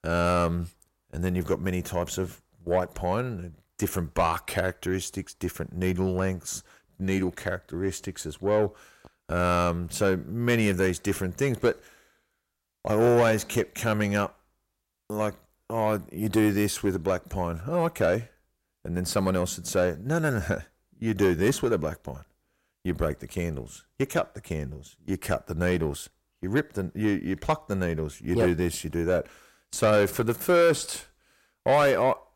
Um, and then you've got many types of white pine, different bark characteristics, different needle lengths, needle characteristics as well. Um, so many of these different things. But I always kept coming up like, oh, you do this with a black pine. Oh, okay. And then someone else would say, "No, no, no! You do this with a black pine. You break the candles. You cut the candles. You cut the needles. You rip the. You you pluck the needles. You yep. do this. You do that." So for the first, I, I